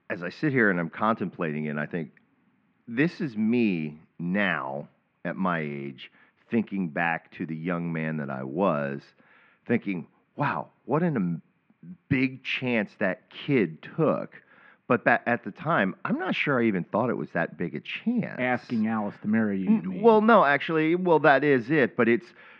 as I sit here and I'm contemplating, it and I think this is me now at my age, thinking back to the young man that I was, thinking, "Wow, what a am- big chance that kid took!" But at the time, I'm not sure I even thought it was that big a chance. Asking Alice to marry you. N- well, no, actually, well, that is it. But it's